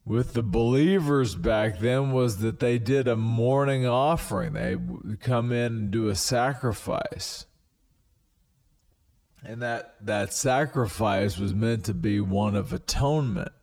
with the believers back then was that they did a morning offering. they would come in and do a sacrifice, and that that sacrifice was meant to be one of atonement.